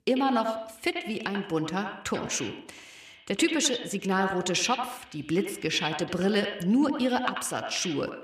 immer noch fit wie ein bunter Turnschuh. Der typische Signalrote Schopf, die blitzgescheite Brille, nur ihre Absatzschuhe